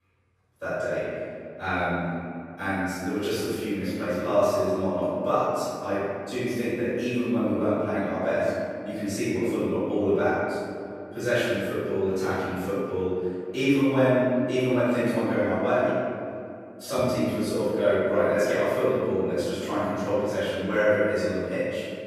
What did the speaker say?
that day, um, and there were just a few misplaced passes and whatnot. But I do think that even when we weren't playing at our best, you can see what Fulham were all about: possession football, attacking football. Even when even when things weren't going our way, some teams would sort of go right. Let's get our foot on the ball. Let's just try and control possession wherever it is on the pitch.